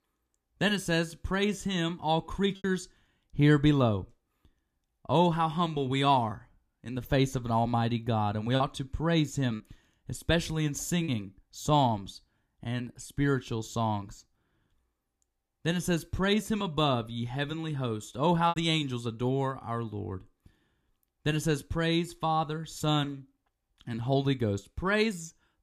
then it says praise him all creatures here below oh how humble we are in the face of an almighty god and we ought to praise him especially in singing psalms and spiritual songs then it says praise him above ye heavenly host oh how the angels adore our lord then it says praise father son and holy ghost praise